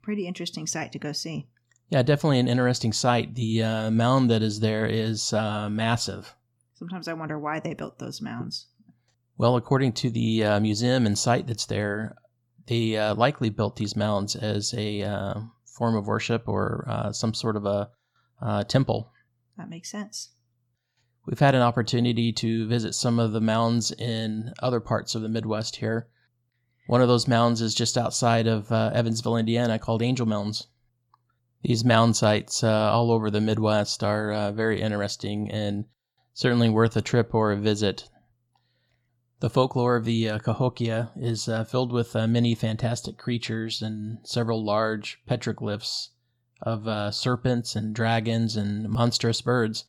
pretty interesting sight to go see. Yeah, definitely an interesting site. The uh, mound that is there is uh, massive. Sometimes I wonder why they built those mounds. Well, according to the uh, museum and site that's there, they uh, likely built these mounds as a uh, form of worship or uh, some sort of a uh, temple. That makes sense. We've had an opportunity to visit some of the mounds in other parts of the Midwest here. One of those mounds is just outside of uh, Evansville, Indiana, called Angel Mounds. These mound sites uh, all over the Midwest are uh, very interesting and certainly worth a trip or a visit. The folklore of the uh, Cahokia is uh, filled with uh, many fantastic creatures, and several large petroglyphs of uh, serpents and dragons and monstrous birds